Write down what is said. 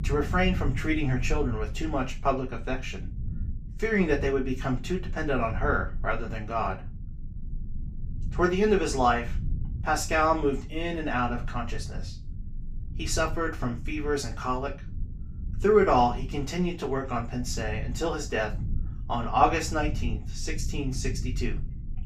To refrain from treating her children with too much public affection, fearing that they would become too dependent on her rather than God. Toward the end of his life, Pascal moved in and out of consciousness. He suffered from fevers and colic. Through it all, he continued to work on Pensee until his death on August nineteenth, sixteen sixty two.